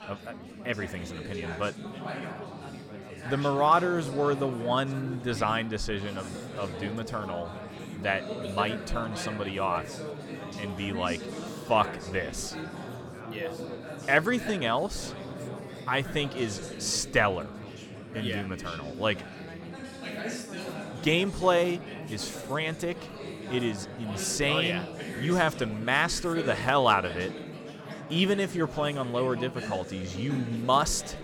Uh, Everything is an opinion, but the Marauders were the one design decision of of Doom Eternal that might turn somebody off and be like, "Fuck this!" Yeah. Everything else, I think, is stellar in yeah. Doom Eternal. Like, gameplay is frantic. It is insane. Oh, yeah. You have to master the hell out of it. Even if you're playing on lower difficulties, you must